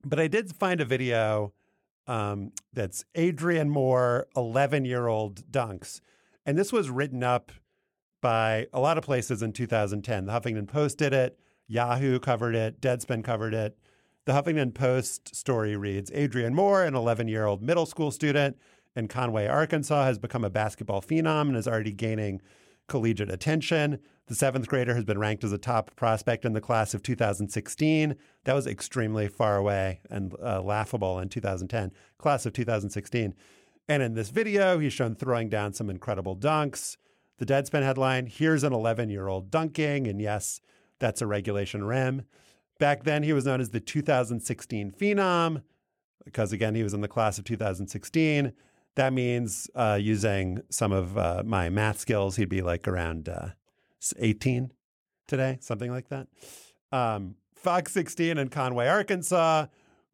But I did find a video um, that's Adrian Moore, eleven-year-old dunks, and this was written up by a lot of places in 2010. The Huffington Post did it. Yahoo covered it. Deadspin covered it. The Huffington Post story reads: Adrian Moore, an 11-year-old middle school student in Conway, Arkansas, has become a basketball phenom and is already gaining collegiate attention. The seventh grader has been ranked as a top prospect in the class of 2016. That was extremely far away and uh, laughable in 2010, class of 2016. And in this video, he's shown throwing down some incredible dunks. The Deadspin headline: Here's an 11-year-old dunking. And yes, that's a regulation rim. Back then, he was known as the 2016 Phenom because, again, he was in the class of 2016. That means uh, using some of uh, my math skills, he'd be like around uh, 18 today, something like that. Um, Fox 16 in Conway, Arkansas uh,